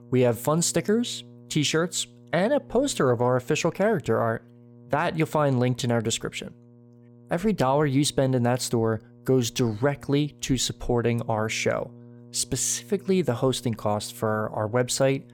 We have fun stickers, t-shirts, and a poster of our official character art. That you'll find linked in our description. Every dollar you spend in that store goes directly to supporting our show specifically the hosting costs for our website